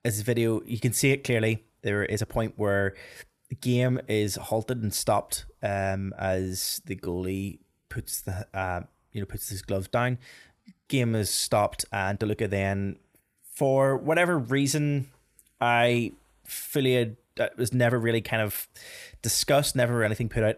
As a video, you can see it clearly. There is a point where game is halted and stopped um as the goalie puts the uh you know puts his glove down game is stopped and De Luca then for whatever reason I fully that was never really kind of discussed never anything put out